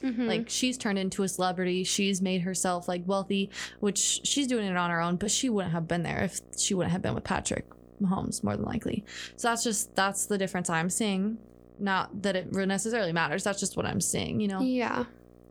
Mm-hmm. like she's turned into a celebrity she's made herself like wealthy which she's doing it on her own but she wouldn't have been there if she wouldn't have been with patrick Mahomes, more than likely so that's just that's the difference i'm seeing not that it necessarily matters that's just what i'm seeing you know yeah